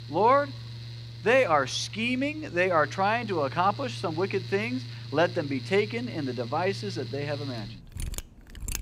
Lord, they are scheming, they are trying to accomplish some wicked things. Let them be taken in the devices that they have imagined.